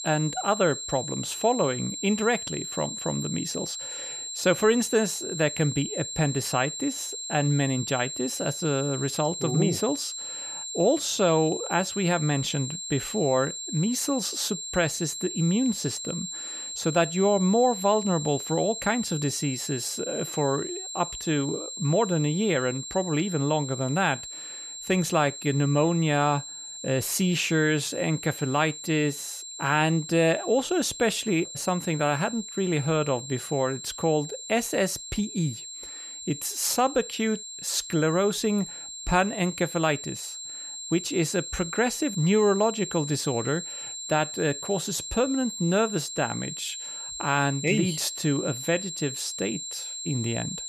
and other problems following indirectly from, from the measles so for instance there can be appendicitis and meningitis as a result of Ooh. measles also as we have mentioned before measles suppresses the immune system so that you are more vulnerable for all kinds of diseases uh, for up to more than a year and probably even longer than that things like pneumonia, uh, seizures, encephalitis and uh, also especially something that i hadn't really heard of before it's called SSPE it's subacute sclerosing panencephalitis which is a progressive neurological disorder that uh, causes permanent nervous damage and hey. leads to a vegetative state in the end